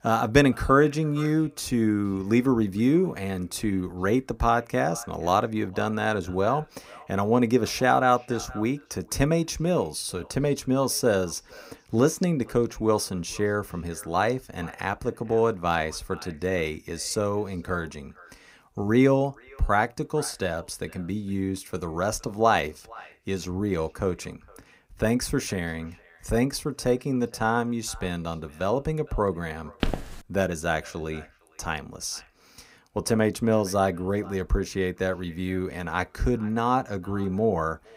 Uh, I've been encouraging you to leave a review and to rate the podcast, and a lot of you have done that as well. And I want to give a shout out this week to Tim H. Mills. So, Tim H. Mills says, Listening to Coach Wilson share from his life and applicable advice for today is so encouraging. Real practical steps that can be used for the rest of life is real coaching. Thanks for sharing. Thanks for taking the time you spend on developing a program. That is actually timeless. Well, Tim H. Mills, I greatly appreciate that review, and I could not agree more